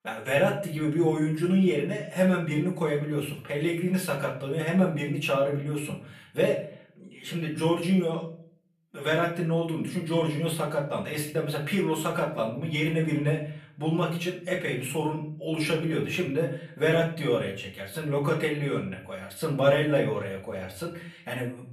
Verratti gibi bir oyuncunun yerine hemen birini koyabiliyorsun. Pellegrini sakatlanıyor hemen birini çağırabiliyorsun. Ve şimdi Jorginho Verratti'nin olduğunu düşün. Giorginio sakatlandı. Eskiden mesela Pirlo sakatlandı mı yerine birine bulmak için epey bir sorun oluşabiliyordu. Şimdi Verratti'yi oraya çekersin. Locatelli önüne koyarsın. Barella'yı oraya koyarsın. Yani